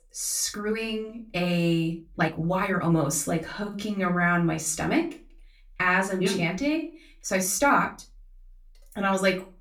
screwing a like wire almost like hooking around my stomach as i'm yeah. chanting so i stopped and i was like